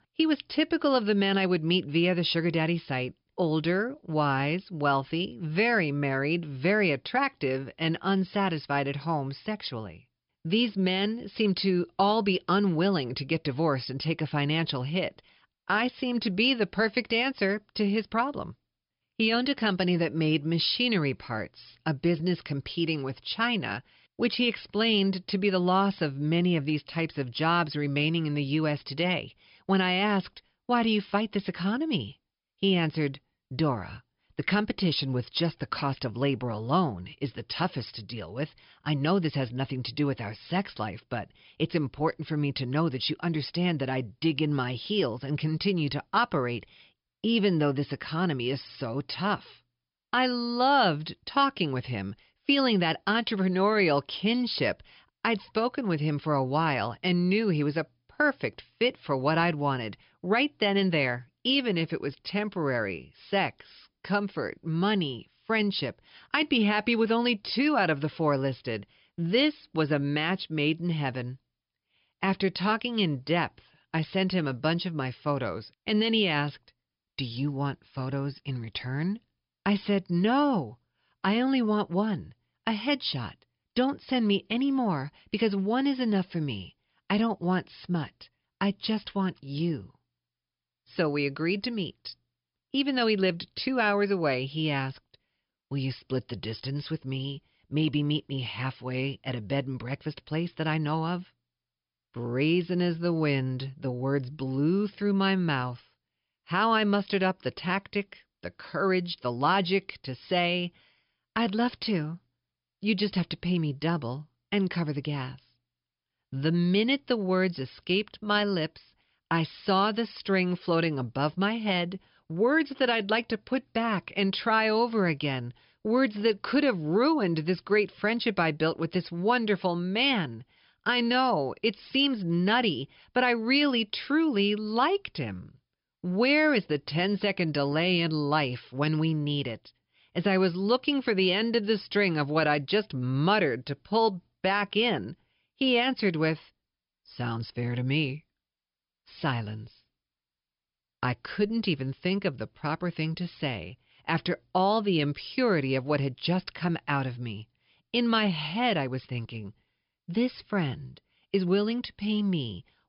He was typical of the men I would meet via the Sugar Daddy site older, wise, wealthy, very married, very attractive, and unsatisfied at home sexually. These men seemed to all be unwilling to get divorced and take a financial hit. I seemed to be the perfect answer to his problem. He owned a company that made machinery parts, a business competing with China. Which he explained to be the loss of many of these types of jobs remaining in the US today. When I asked, why do you fight this economy? He answered, Dora, the competition with just the cost of labor alone is the toughest to deal with. I know this has nothing to do with our sex life, but it's important for me to know that you understand that I dig in my heels and continue to operate even though this economy is so tough. I loved talking with him. Feeling that entrepreneurial kinship, I'd spoken with him for a while and knew he was a perfect fit for what I'd wanted right then and there, even if it was temporary sex, comfort, money, friendship. I'd be happy with only two out of the four listed. This was a match made in heaven. After talking in depth, I sent him a bunch of my photos and then he asked, Do you want photos in return? I said, No. I only want one, a headshot. Don't send me any more, because one is enough for me. I don't want smut. I just want you. So we agreed to meet. Even though he lived two hours away, he asked, Will you split the distance with me? Maybe meet me halfway at a bed and breakfast place that I know of? Brazen as the wind, the words blew through my mouth. How I mustered up the tactic, the courage, the logic to say, I'd love to, you just have to pay me double and cover the gas. The minute the words escaped my lips, I saw the string floating above my head. Words that I'd like to put back and try over again. Words that could have ruined this great friendship I built with this wonderful man. I know it seems nutty, but I really, truly liked him. Where is the ten-second delay in life when we need it? As I was looking for the end of the string of what I'd just muttered to pull back in, he answered with, Sounds fair to me. Silence. I couldn't even think of the proper thing to say after all the impurity of what had just come out of me. In my head, I was thinking, This friend is willing to pay me